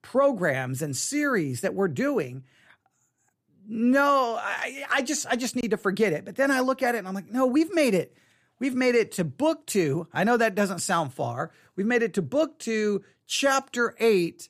programs and series that we're doing no, I I just I just need to forget it. But then I look at it and I'm like, "No, we've made it. We've made it to book 2. I know that doesn't sound far. We've made it to book 2 chapter 8.